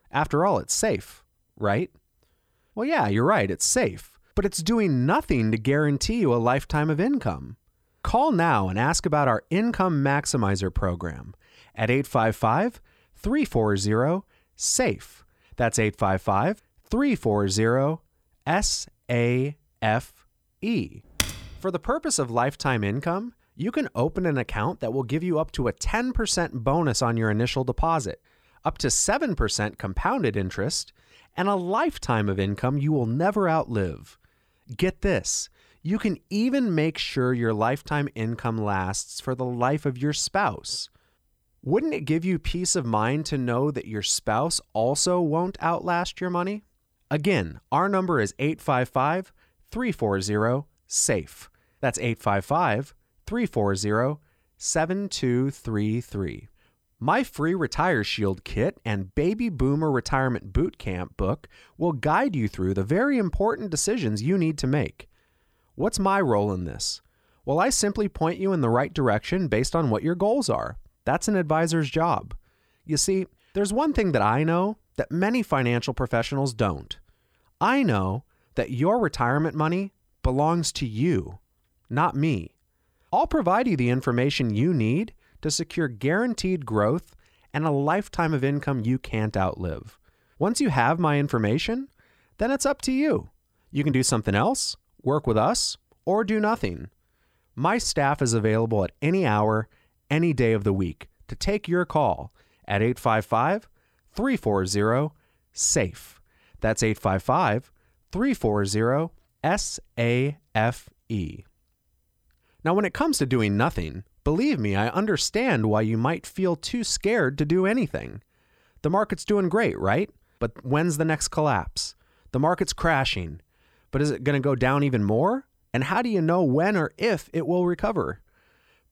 After all, it's safe, right? Well, yeah, you're right, it's safe, but it's doing nothing to guarantee you a lifetime of income. Call now and ask about our income maximizer program at 855-340 SAFE. That's 855 340 S A F E. For the purpose of lifetime income, you can open an account that will give you up to a 10% bonus on your initial deposit, up to 7% compounded interest, and a lifetime of income you will never outlive. Get this you can even make sure your lifetime income lasts for the life of your spouse. Wouldn't it give you peace of mind to know that your spouse also won't outlast your money? Again, our number is 855 340 SAFE. That's 855 340 7233. My free Retire Shield kit and Baby Boomer Retirement Boot Camp book will guide you through the very important decisions you need to make. What's my role in this? Well, I simply point you in the right direction based on what your goals are. That's an advisor's job. You see, there's one thing that I know that many financial professionals don't. I know that your retirement money belongs to you, not me. I'll provide you the information you need to secure guaranteed growth and a lifetime of income you can't outlive. Once you have my information, then it's up to you. You can do something else, work with us, or do nothing. My staff is available at any hour. Any day of the week to take your call at 855 340 SAFE. That's 855 340 S A F E. Now, when it comes to doing nothing, believe me, I understand why you might feel too scared to do anything. The market's doing great, right? But when's the next collapse? The market's crashing. But is it going to go down even more? And how do you know when or if it will recover?